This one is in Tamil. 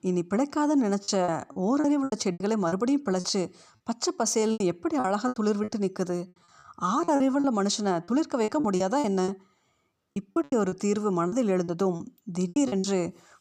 இனி பிழைக்காதன்னு நினச்ச ஓர் அறிவுள்ள செடிகளை மறுபடியும் பிழைச்சி பச்சை பசேல்னு எப்படி அழகாக விட்டு நிற்குது ஆறு அறிவுள்ள மனுஷனை துளிர்க்க வைக்க முடியாதா என்ன இப்படி ஒரு தீர்வு மனதில் எழுந்ததும் திடீரென்று